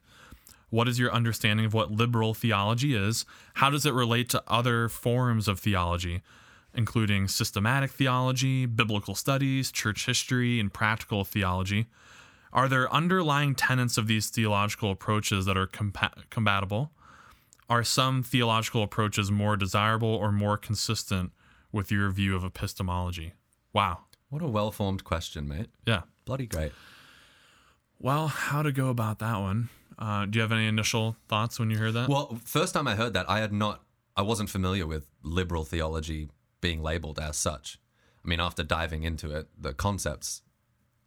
what is your understanding of what liberal theology is how does it relate to other forms of theology Including systematic theology, biblical studies, church history, and practical theology. Are there underlying tenets of these theological approaches that are com- compatible? Are some theological approaches more desirable or more consistent with your view of epistemology? Wow. What a well formed question, mate. Yeah. Bloody great. Well, how to go about that one? Uh, do you have any initial thoughts when you hear that? Well, first time I heard that, I had not, I wasn't familiar with liberal theology. Being labeled as such. I mean, after diving into it, the concepts